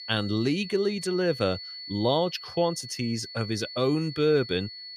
and legally deliver large quantities of his own bourbon